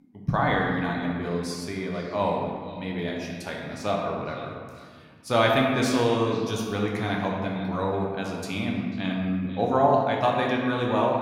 prior, you're not going to be able to see like, "Oh, maybe I should tighten this up or whatever." So I think this will just really kind of help them grow as a team. And overall, I thought they did really well,